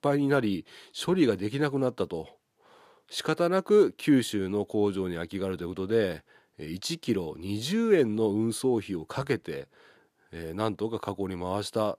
ぱいになり、処理ができなくなったと。仕方なく九州の工場に空きがあるということで、1キロ20円の運送費をかけて、なんとか過去に回した